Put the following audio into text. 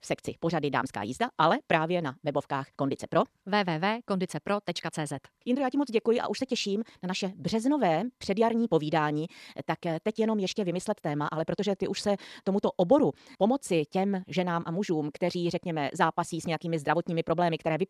v sekci pořady dámská jízda, ale právě na webovkách kondice pro www.kondicepro.cz Jindra, já ti moc děkuji a už se těším na naše březnové Předjarní povídání, tak teď jenom ještě vymyslet téma, ale protože ty už se tomuto oboru pomoci těm ženám a mužům, kteří, řekněme, zápasí s nějakými zdravotními problémy, které